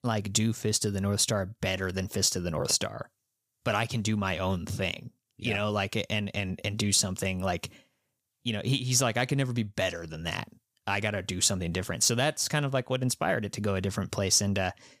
like do fist of the north star better than fist of the north star but i can do my own thing you yeah. know like and and and do something like you know he, he's like i can never be better than that i gotta do something different so that's kind of like what inspired it to go a different place and uh